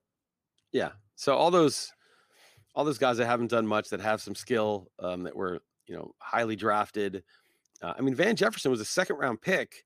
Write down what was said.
yeah so all those all those guys that haven't done much that have some skill um, that were you know highly drafted, uh, I mean Van Jefferson was a second round pick.